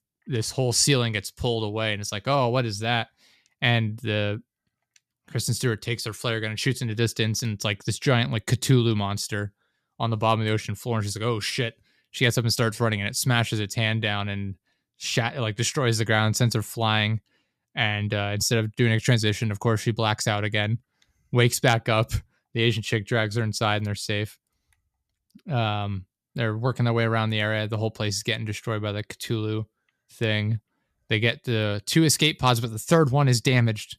this whole ceiling gets pulled away. And it's like, Oh, what is that? And the Kristen Stewart takes her flare gun and shoots in the distance, and it's like this giant, like, Cthulhu monster on the bottom of the ocean floor and she's like oh shit she gets up and starts running and it smashes its hand down and shat, like destroys the ground sends her flying and uh, instead of doing a transition of course she blacks out again wakes back up the asian chick drags her inside and they're safe um, they're working their way around the area the whole place is getting destroyed by the cthulhu thing they get the two escape pods but the third one is damaged